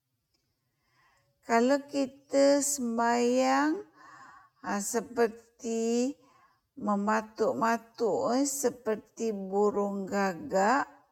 Kalau kita sembayang ha, seperti mematuk-matuk, eh, seperti burung gagak